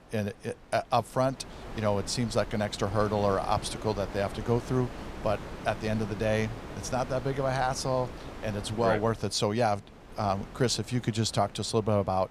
and. It, up front, you know, it seems like an extra hurdle or obstacle that they have to go through. But at the end of the day, it's not that big of a hassle and it's well right. worth it. So, yeah, um, Chris, if you could just talk to us a little bit about